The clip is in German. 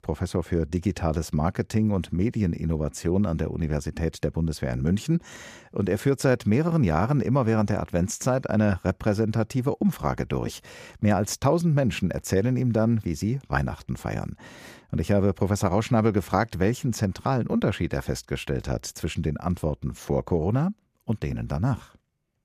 Professor für Digitales Marketing und Medieninnovation an der Universität der Bundeswehr in München und er führt seit mehreren Jahren immer während der Adventszeit eine repräsentative Umfrage durch. Mehr als tausend Menschen erzählen ihm dann, wie sie Weihnachten feiern. Und ich habe Professor Rauschnabel gefragt, welchen zentralen Unterschied er festgestellt hat zwischen den Antworten vor Corona und denen danach.